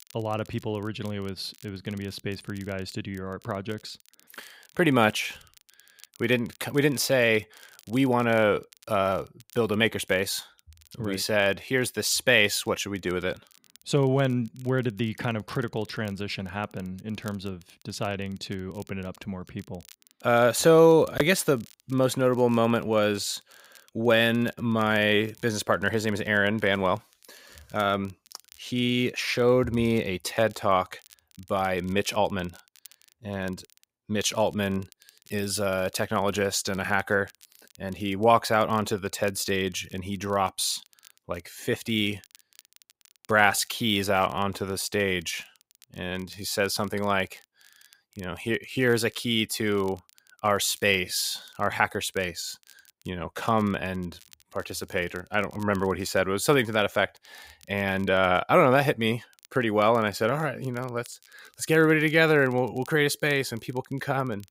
a lot of people. Originally, it was it was going to be a space for you guys to do your art projects. Pretty much, we didn't we didn't say we want to uh, build a makerspace. Right. We said, "Here's the space. What should we do with it?" So, when where did the kind of critical transition happen in terms of deciding to open it up to more people? Uh, so, I guess the most notable moment was when my business partner, his name is Aaron Banwell, um, he showed me a TED talk by Mitch Altman, and Mitch Altman is a technologist and a hacker. And he walks out onto the TED stage and he drops like 50 brass keys out onto the stage. And he says something like, you know, Here, here's a key to our space, our hacker space, you know, come and participate. Or I don't remember what he said but it was something to that effect. And uh, I don't know, that hit me pretty well. And I said, all right, you know, let's let's get everybody together and we'll, we'll create a space and people can come and,